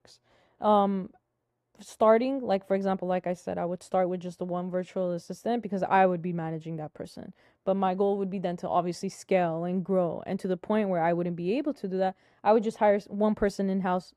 um starting like for example like i said i would start with just the one virtual assistant because i would be managing that person but my goal would be then to obviously scale and grow and to the point where i wouldn't be able to do that i would just hire one person in house